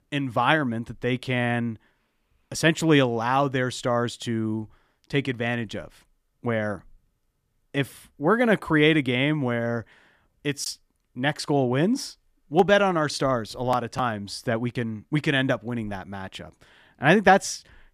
environment that they can essentially allow their stars to take advantage of where if we're going to create a game where its next goal wins we'll bet on our stars a lot of times that we can we can end up winning that matchup and i think that's